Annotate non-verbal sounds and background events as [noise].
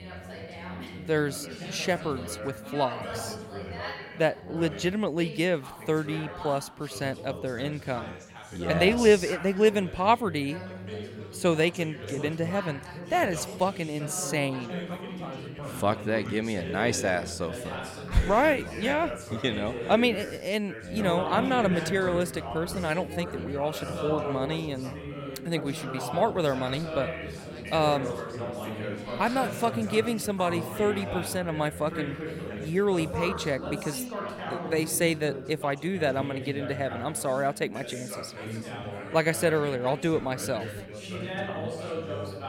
there's shepherds with flocks that legitimately give thirty plus percent of their income. Yes. And they live they live in poverty so they can get into heaven. That is fucking insane. Fuck that. Give me a nice ass sofa. Right. Yeah. [laughs] you know. I mean, and you know, I'm not a materialistic person. I don't think that we all should hoard money and I think we should be smart with our money, but um I'm not fucking giving somebody 30% of my fucking yearly paycheck because they say that if I do that, I'm gonna get into heaven. I'm sorry, I'll take my chances. Like I said earlier, I'll do it myself.